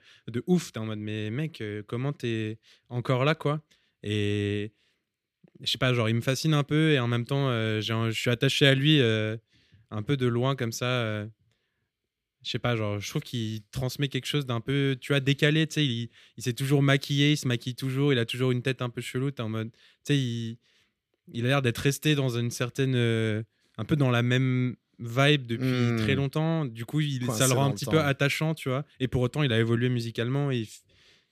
de, de ouf. Tu es en mode, mais mec, comment t'es encore là, quoi et je sais pas genre il me fascine un peu et en même temps euh, j'ai un... je suis attaché à lui euh, un peu de loin comme ça euh... je sais pas genre je trouve qu'il transmet quelque chose d'un peu tu as décalé tu sais il... il s'est toujours maquillé il se maquille toujours il a toujours une tête un peu cheloute en mode tu sais il... il a l'air d'être resté dans une certaine un peu dans la même vibe depuis mmh. très longtemps du coup il... ça le rend un petit longtemps. peu attachant tu vois et pour autant il a évolué musicalement et